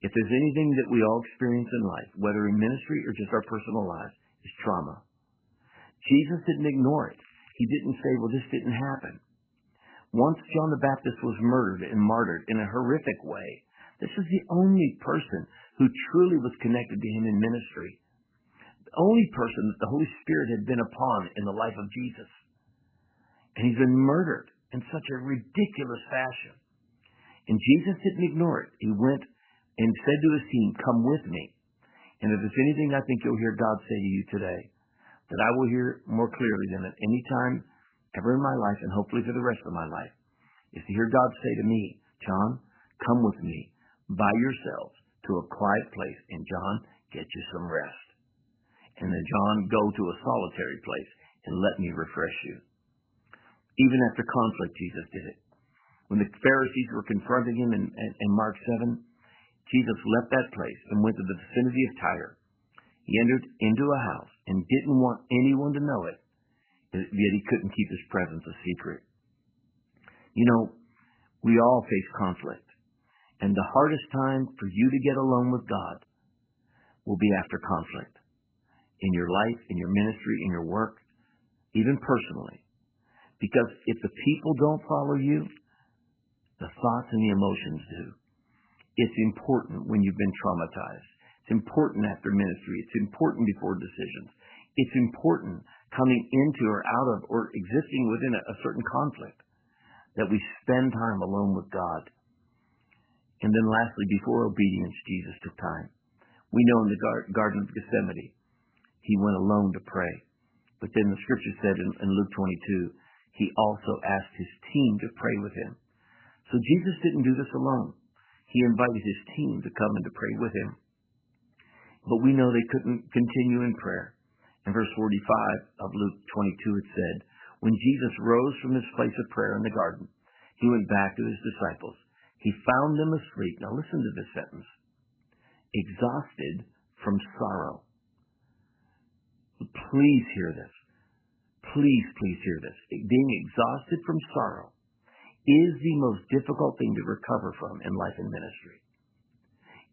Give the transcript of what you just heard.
If there's anything that we all experience in life, whether in ministry or just our personal lives, is trauma. Jesus didn't ignore it. He didn't say, "Well, this didn't happen." Once John the Baptist was murdered and martyred in a horrific way, this is the only person who truly was connected to him in ministry, the only person that the Holy Spirit had been upon in the life of Jesus. And he's been murdered in such a ridiculous fashion. And Jesus didn't ignore it. He went and said to his team, Come with me. And if there's anything I think you'll hear God say to you today, that I will hear more clearly than at any time. Ever in my life, and hopefully for the rest of my life, is to hear God say to me, John, come with me by yourselves to a quiet place, and John, get you some rest. And then John, go to a solitary place and let me refresh you. Even after conflict, Jesus did it. When the Pharisees were confronting him in, in, in Mark 7, Jesus left that place and went to the vicinity of Tyre. He entered into a house and didn't want anyone to know it. Yet he couldn't keep his presence a secret. You know, we all face conflict. And the hardest time for you to get alone with God will be after conflict in your life, in your ministry, in your work, even personally. Because if the people don't follow you, the thoughts and the emotions do. It's important when you've been traumatized. It's important after ministry. It's important before decisions. It's important coming into or out of or existing within a, a certain conflict that we spend time alone with God. And then, lastly, before obedience, Jesus took time. We know in the gar- Garden of Gethsemane, he went alone to pray. But then the scripture said in, in Luke 22, he also asked his team to pray with him. So, Jesus didn't do this alone. He invited his team to come and to pray with him. But we know they couldn't continue in prayer. In verse 45 of Luke 22, it said, When Jesus rose from his place of prayer in the garden, he went back to his disciples. He found them asleep. Now listen to this sentence exhausted from sorrow. Please hear this. Please, please hear this. Being exhausted from sorrow is the most difficult thing to recover from in life and ministry.